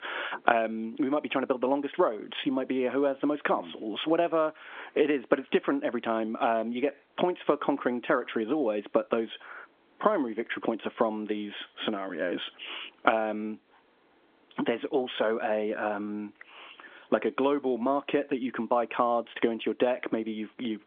Um, we might be trying to build the longest roads. You might be who has the most hmm. castles. Whatever it is but it's different every time um, you get points for conquering territory as always but those primary victory points are from these scenarios um, there's also a um, like a global market that you can buy cards to go into your deck maybe you've